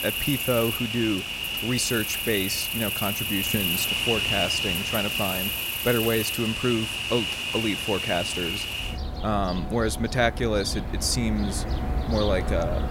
at Petho who do research based you know contributions to forecasting, trying to find better ways to improve elite forecasters. Um, Whereas metaculus, it, it seems. More like a,